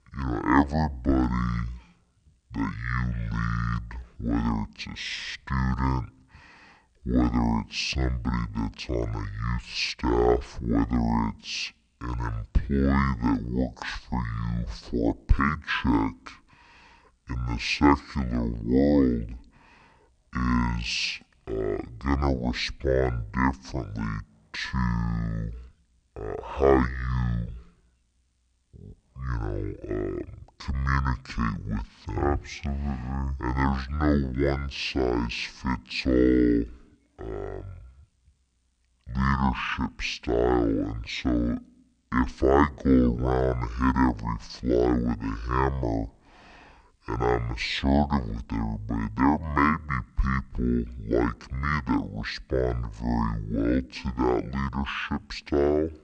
uh, you know everybody that you lead whether it's a student whether it's somebody that's on a youth staff whether it's an employee that works for you for a paycheck in the secular world is uh, going to respond differently to uh, how you you know um, communicate with them absolutely and there's no one-size-fits-all um, leadership style and so if i go around and hit every fly with a hammer and i'm assertive with everybody there may be people like me that respond very well to that leadership style